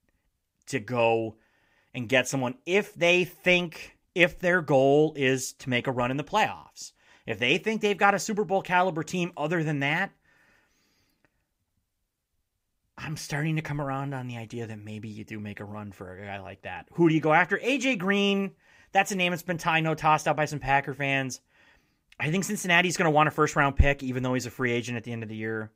to go and get someone if they think if their goal is to make a run in the playoffs. If they think they've got a Super Bowl caliber team, other than that, I'm starting to come around on the idea that maybe you do make a run for a guy like that. Who do you go after? AJ Green? That's a name that's been tied no, tossed out by some Packer fans. I think Cincinnati's going to want a first round pick, even though he's a free agent at the end of the year.